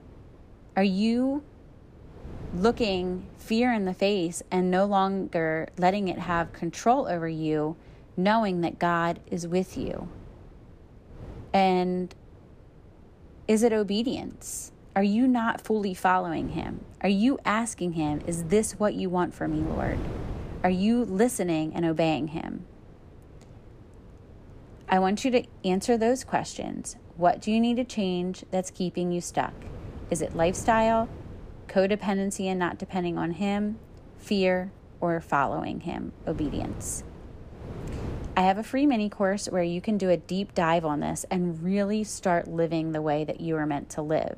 Are you looking fear in the face and no longer letting it have control over you, knowing that God is with you? And is it obedience? Are you not fully following Him? Are you asking Him, is this what you want for me, Lord? Are you listening and obeying him? I want you to answer those questions. What do you need to change that's keeping you stuck? Is it lifestyle, codependency and not depending on him, fear, or following him? Obedience. I have a free mini course where you can do a deep dive on this and really start living the way that you are meant to